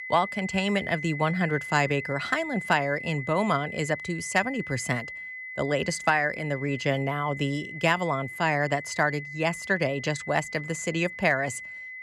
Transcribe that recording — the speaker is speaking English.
while containment of the 105 acre Highland fire in Beaumont is up to 70%. The latest fire in the region, now the Gavilon fire that started yesterday just west of the city of Paris,